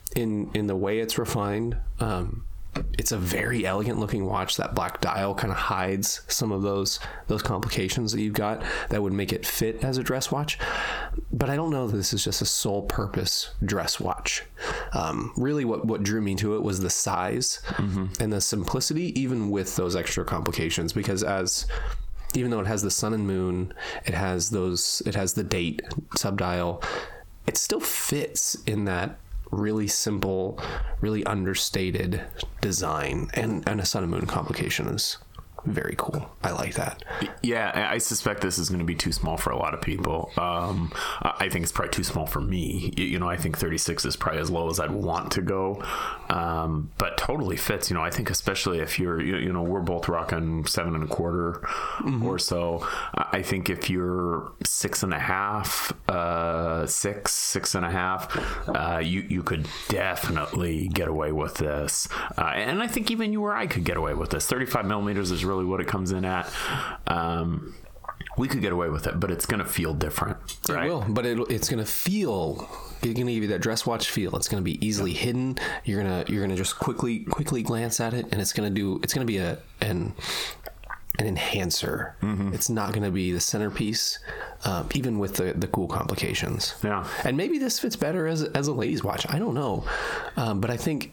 in in the way it's refined. Um, it's a very elegant looking watch. That black dial kind of hides some of those those complications that you've got that would make it fit as a dress watch. But I don't know that this is just a sole purpose dress watch. Um, really what, what drew me to it was the size mm-hmm. and the simplicity even with those extra complications because as even though it has the sun and moon, it has those it has the date subdial, it still fits in that really simple, really understated design and, and a sun and moon complication is very cool. I like that. Yeah, I suspect this is going to be too small for a lot of people. Um, I think it's probably too small for me. You know, I think 36 is probably as low as I'd want to go, um, but totally fits. You know, I think especially if you're, you know, we're both rocking seven and a quarter mm-hmm. or so. I think if you're six and a half, uh, six, six and a half, uh, you, you could definitely get away with this. Uh, and I think even you or I could get away with this. 35 millimeters is really what it comes in at. Um, we could get away with it, but it's gonna feel different. Right? It will, but it it's gonna feel it's gonna give you that dress watch feel. It's gonna be easily yeah. hidden. You're gonna you're gonna just quickly quickly glance at it, and it's gonna do. It's gonna be a an an enhancer. Mm-hmm. It's not gonna be the centerpiece, uh, even with the the cool complications. Yeah, and maybe this fits better as as a ladies watch. I don't know, um, but I think